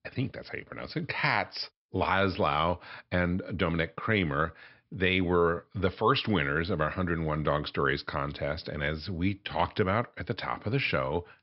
I think that's how you pronounce it, Cats. Laszlo and Dominic Kramer, they were the first winners of our 101 Dog Stories contest. And as we talked about at the top of the show,